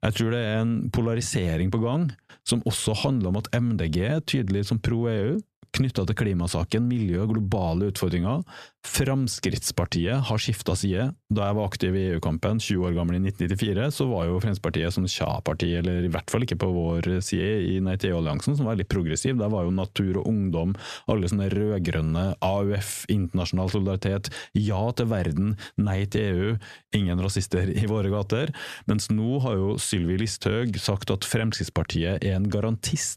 Jeg tror det er en polarisering på gang, som også handler om at MDG er tydelig som pro-EU knytta til klimasaken, miljø og globale utfordringer har har side. side Da jeg var var var var aktiv i i i i i i EU-kampen EU-alliansen, EU, EU-medlemskap. år gammel i 1994, så jo jo jo jo Fremskrittspartiet Fremskrittspartiet som som som Tja-partiet, eller i hvert fall ikke på vår Nei nei til til til litt progressiv. Der var jo Natur og Og og Ungdom, ungdom alle sånne rødgrønne, AUF, internasjonal solidaritet, ja til verden, nei til EU, ingen rasister i våre gater. Mens nå har jo sagt at Fremskrittspartiet er en en